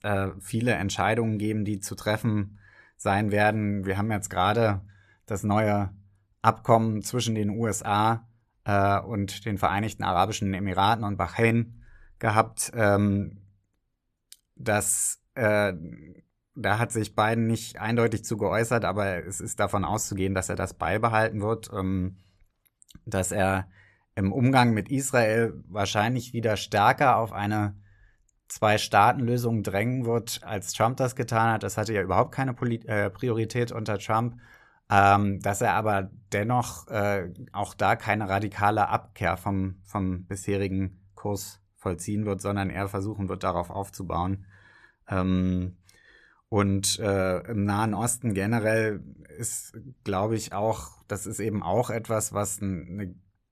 uh, viele Entscheidungen geben, die zu treffen sein werden. Wir haben jetzt gerade das neue Abkommen zwischen den USA uh, und den Vereinigten Arabischen Emiraten und Bahrain gehabt. Um, das... Uh, da hat sich Biden nicht eindeutig zu geäußert, aber es ist davon auszugehen, dass er das beibehalten wird, dass er im Umgang mit Israel wahrscheinlich wieder stärker auf eine Zwei-Staaten-Lösung drängen wird, als Trump das getan hat. Das hatte ja überhaupt keine Polit- äh, Priorität unter Trump, ähm, dass er aber dennoch äh, auch da keine radikale Abkehr vom, vom bisherigen Kurs vollziehen wird, sondern er versuchen wird darauf aufzubauen. Ähm, und äh, im Nahen Osten generell ist, glaube ich, auch, das ist eben auch etwas, was eine